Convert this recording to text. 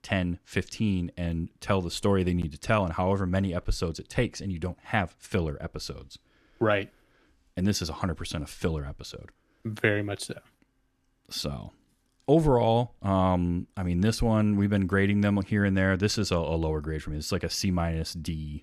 10 15 and tell the story they need to tell and however many episodes it takes and you don't have filler episodes right and this is 100% a filler episode very much so so overall um i mean this one we've been grading them here and there this is a, a lower grade for me it's like a c minus d